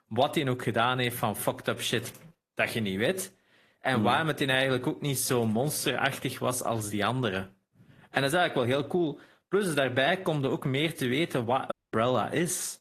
wat hij ook gedaan heeft van fucked up shit dat je niet weet, en hmm. waarom het eigenlijk ook niet zo monsterachtig was als die andere. En dat is eigenlijk wel heel cool. Plus, daarbij komt er ook meer te weten wat Umbrella is